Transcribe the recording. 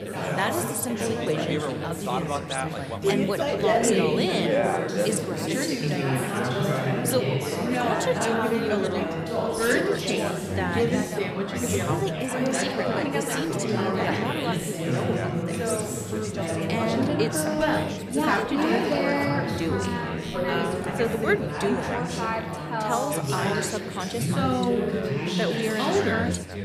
That is the simple equation of the universe. And what locks it all in is gratitude. So, I want you to tell you a little secret that it really isn't a secret, but it seems to me that not a lot of people know about this. And it's something to do with the word doing. So, the word doing tells our subconscious mind. That we are in the current